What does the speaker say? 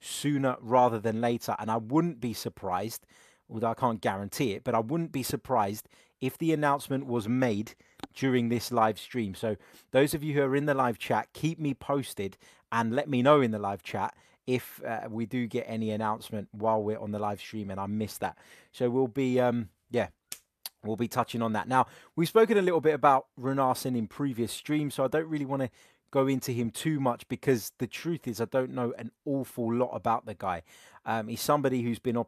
sooner rather than later and i wouldn't be surprised although i can't guarantee it but i wouldn't be surprised if the announcement was made during this live stream so those of you who are in the live chat keep me posted and let me know in the live chat if uh, we do get any announcement while we're on the live stream, and I miss that, so we'll be, um, yeah, we'll be touching on that. Now we've spoken a little bit about Renarsen in previous streams, so I don't really want to go into him too much because the truth is I don't know an awful lot about the guy. Um, he's somebody who's been